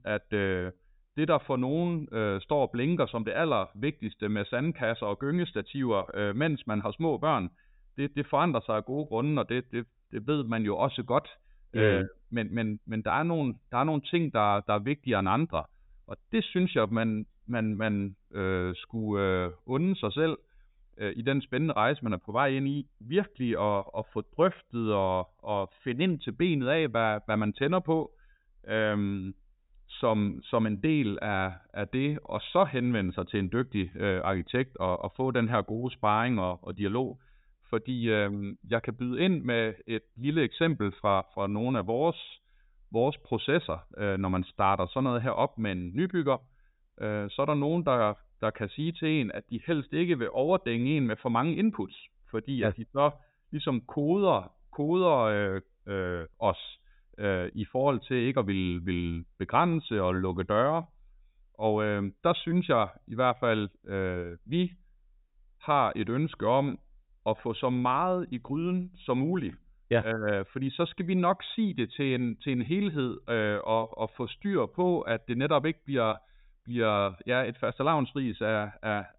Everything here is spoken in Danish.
at. Øh, det der for nogen øh, står og blinker som det allervigtigste med sandkasser og gyngestativer, øh, mens man har små børn, det, det forandrer sig af gode grunde, og det, det, det ved man jo også godt, yeah. øh, men, men, men der er nogle ting, der, der er vigtigere end andre, og det synes jeg man man, man øh, skulle øh, unde sig selv øh, i den spændende rejse, man er på vej ind i virkelig at og, og få drøftet og, og finde ind til benet af hvad, hvad man tænder på øh, som, som en del af, af det, og så henvende sig til en dygtig øh, arkitekt og, og få den her gode sparring og, og dialog. Fordi øh, jeg kan byde ind med et lille eksempel fra, fra nogle af vores, vores processer, øh, når man starter sådan noget her op med en nybygger, øh, så er der nogen, der, der kan sige til en, at de helst ikke vil overdænge en med for mange inputs, fordi ja. at de så ligesom koder, koder øh, øh, os i forhold til ikke at vil begrænse og lukke døre. Og øh, der synes jeg i hvert fald, øh, vi har et ønske om at få så meget i gryden som muligt. Ja. Øh, fordi så skal vi nok sige det til en, til en helhed, øh, og, og få styr på, at det netop ikke bliver, bliver ja, et første lavnspris af, af,